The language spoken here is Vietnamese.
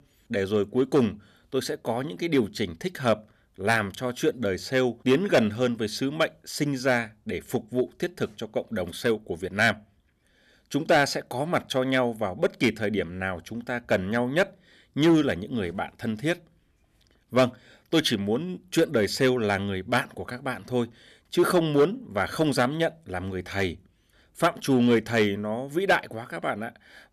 để rồi cuối cùng tôi sẽ có những cái điều chỉnh thích hợp làm cho chuyện đời sale tiến gần hơn với sứ mệnh sinh ra để phục vụ thiết thực cho cộng đồng sale của Việt Nam. Chúng ta sẽ có mặt cho nhau vào bất kỳ thời điểm nào chúng ta cần nhau nhất như là những người bạn thân thiết vâng tôi chỉ muốn chuyện đời sale là người bạn của các bạn thôi chứ không muốn và không dám nhận làm người thầy phạm trù người thầy nó vĩ đại quá các bạn ạ